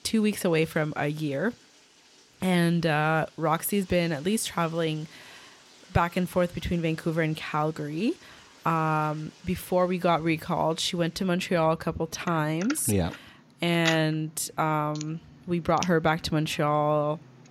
two weeks away from a year and uh Roxy's been at least traveling back and forth between Vancouver and Calgary um, before we got recalled she went to Montreal a couple times yeah and um, we brought her back to Montreal